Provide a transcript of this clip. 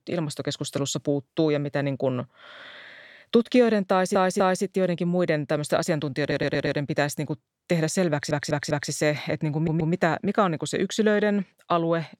ilmastokeskustelussa puuttuu ja mitä niin kuin, Tutkijoiden tai joidenkin muiden tämmöisten asiantuntijoiden pitäisi niinku tehdä selväksi se, että niinku mikä on niinku se yksilöiden alue,